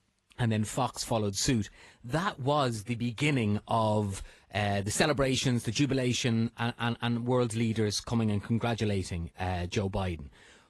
and then Fox followed suit. That was the beginning of uh, the celebrations, the jubilation, and, and, and world leaders coming and congratulating uh, Joe Biden.